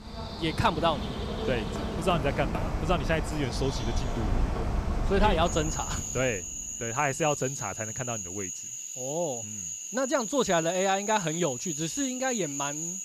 也看不到你，对，不不知道你在干嘛，不知道你现在资源收集的进度如何，所以他也要侦查。对，对他还是要侦查才能看到你的位置。哦，嗯，那这样做起来的 AI 应该很有趣，只是应该也蛮